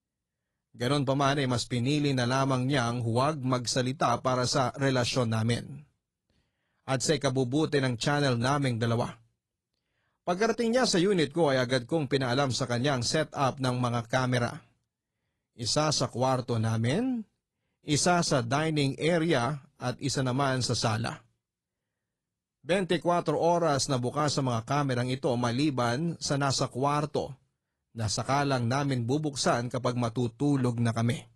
Ganun pa man ay mas pinili na lamang niyang huwag magsalita para sa relasyon namin. At sa ikabubuti ng channel naming dalawa. Pagkarating niya sa unit ko ay agad kong pinalam sa kanyang setup ng mga kamera. Isa sa kwarto namin, isa sa dining area at isa naman sa sala. 24 oras na bukas sa mga kamerang ito maliban sa nasa kwarto na sakalang namin bubuksan kapag matutulog na kami.